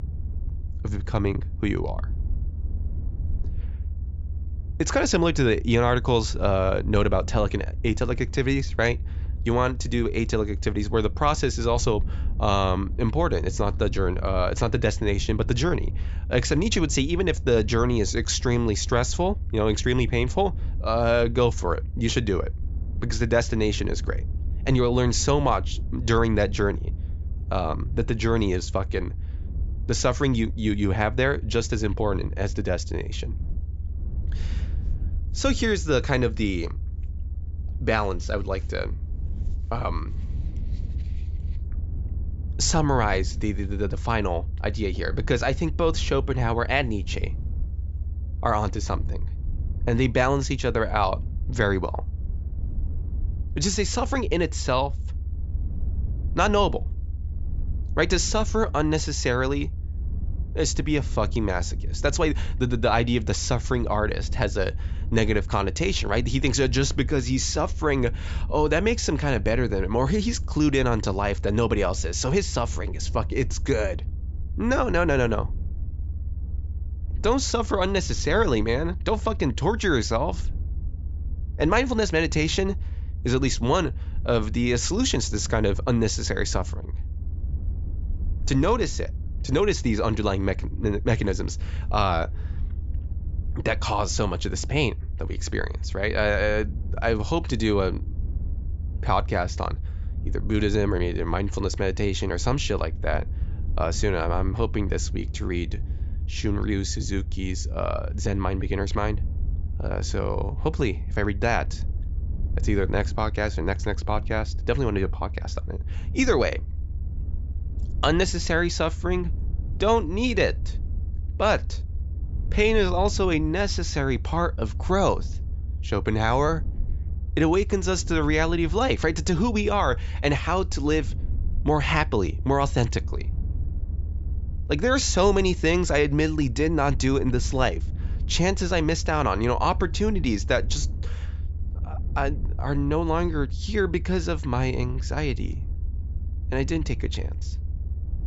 of becoming who you are it's kind of similar to the Ian you know, article's uh, note about telekinetic and atelic activities right you want to do atelic activities where the process is also um, important it's not the journey uh, it's not the destination but the journey except nietzsche would say even if the journey is extremely stressful you know extremely painful uh, go for it you should do it because the destination is great and you will learn so much during that journey um, that the journey is fucking the suffering you, you you have there just as important as the destination so here's the kind of the balance I would like to um, summarize the the, the the final idea here because I think both Schopenhauer and Nietzsche are onto something, and they balance each other out very well. Which is a suffering in itself, not knowable. right? To suffer unnecessarily. Is to be a fucking masochist. That's why the, the the idea of the suffering artist has a negative connotation, right? He thinks that just because he's suffering, oh, that makes him kind of better than him. Or he's clued in onto life that nobody else is. So his suffering is fuck it's good. No, no, no, no, no. Don't suffer unnecessarily, man. Don't fucking torture yourself. And mindfulness meditation is at least one of the solutions to this kind of unnecessary suffering. To notice it to notice these underlying mecha- mechanisms uh, that cause so much of this pain that we experience right i, I, I hope to do a podcast on either buddhism or maybe mindfulness meditation or some shit like that uh, soon I'm, I'm hoping this week to read shunryu suzuki's uh, zen mind beginners mind uh, so hopefully if i read that that's either the next podcast or the next next podcast definitely want to do a podcast on it either way Unnecessary suffering, don't need it. But pain is also a necessary part of growth. Schopenhauer, it awakens us to the reality of life, right? To, to who we are and how to live more happily, more authentically. Like, there are so many things I admittedly did not do in this life, chances I missed out on, you know, opportunities that just uh, are no longer here because of my anxiety. And I didn't take a chance.